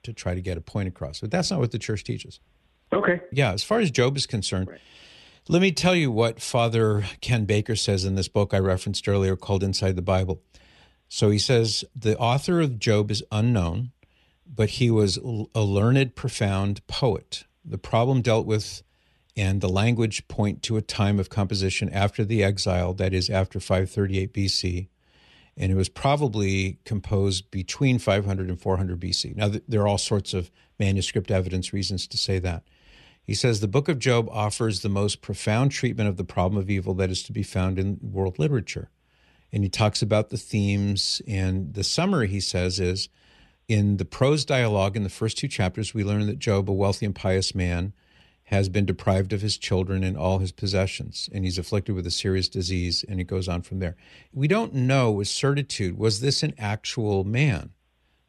to try to get a point across. But that's not what the church teaches. Okay. Yeah, as far as Job is concerned, right. let me tell you what Father Ken Baker says in this book I referenced earlier called Inside the Bible. So he says, the author of Job is unknown, but he was a learned, profound poet. The problem dealt with and the language point to a time of composition after the exile that is after 538 BC and it was probably composed between 500 and 400 BC now there are all sorts of manuscript evidence reasons to say that he says the book of job offers the most profound treatment of the problem of evil that is to be found in world literature and he talks about the themes and the summary he says is in the prose dialogue in the first two chapters we learn that job a wealthy and pious man has been deprived of his children and all his possessions, and he's afflicted with a serious disease, and it goes on from there. We don't know with certitude, was this an actual man?